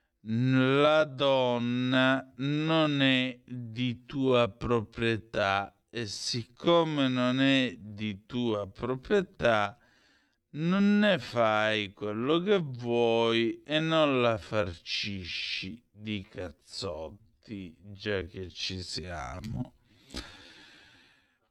la donna non è di tua proprietà e siccome non è di tua proprietà non ne fai quello che vuoi e non la farcisci di cazzotti già che ci siamo.